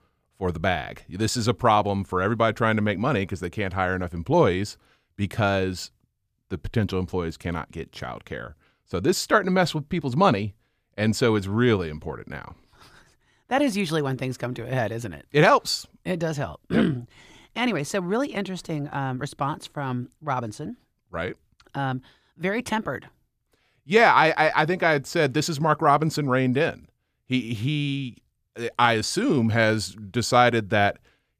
Or the bag. This is a problem for everybody trying to make money because they can't hire enough employees because the potential employees cannot get child care. So this is starting to mess with people's money, and so it's really important now. That is usually when things come to a head, isn't it? It helps. It does help. Yep. anyway, so really interesting um, response from Robinson. Right. Um, very tempered. Yeah, I, I I think I had said this is Mark Robinson reined in. He he. I assume has decided that